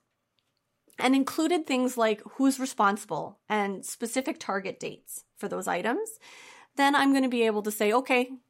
and included things like who's responsible and specific target dates for those items, then i'm going to be able to say okay